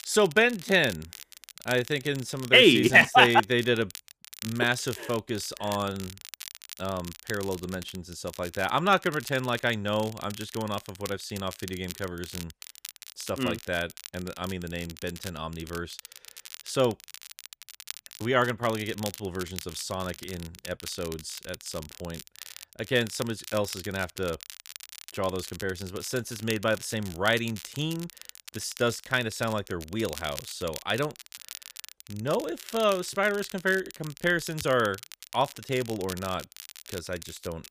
So, Ben 10. I think in some of their hey, seasons, yeah. they, they did a massive focus on um, parallel dimensions and stuff like that. I'm not going to pretend like I know. I'm just going off of what I've seen off video game covers and stuff mm. like that. And the, I mean the name, Benton Omniverse. So we are going to probably get multiple versions of Sonic in episodes at some point. Again, somebody else is going to have to draw those comparisons. But since it's made by the same writing team, this does kind of sound like their wheelhouse. So I don't know if uh, spider comparisons are off the table or not because I just don't